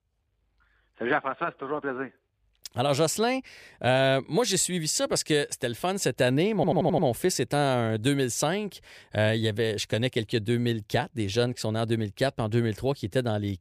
Jean-François, c'est toujours un plaisir. Alors Jocelyn, euh, moi j'ai suivi ça parce que c'était le fun cette année. Mon fils est en 2005. Euh, il y avait, je connais quelques 2004, des jeunes qui sont nés en 2004, puis en 2003, qui étaient dans les